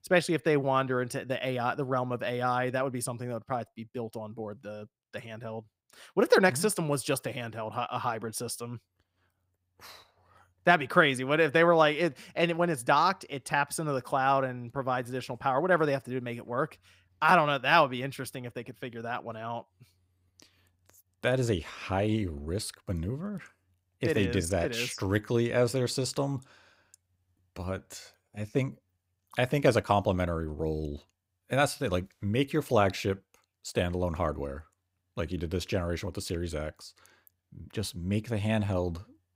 especially if they wander into the AI the realm of AI, that would be something that would probably be built on board the the handheld. What if their next mm-hmm. system was just a handheld a hybrid system? that'd be crazy What if they were like it and when it's docked it taps into the cloud and provides additional power whatever they have to do to make it work i don't know that would be interesting if they could figure that one out that is a high risk maneuver if it they is. did that it strictly is. as their system but i think i think as a complementary role and that's the thing, like make your flagship standalone hardware like you did this generation with the series x just make the handheld